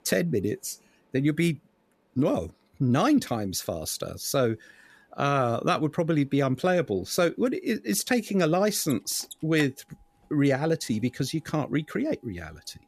10 minutes then you'd be well nine times faster so uh, that would probably be unplayable, so it 's taking a license with reality because you can 't recreate reality